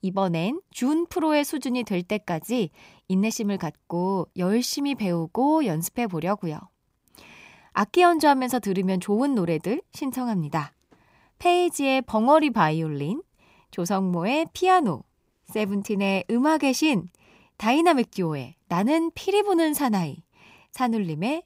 이번엔 준 프로의 수준이 될 때까지 인내심을 갖고 열심히 배우고 연습해 보려고요. 악기 연주하면서 들으면 좋은 노래들 신청합니다. 페이지의 벙어리 바이올린, 조성모의 피아노, 세븐틴의 음악의 신, 다이나믹 듀오의 나는 피리 부는 사나이 산울림의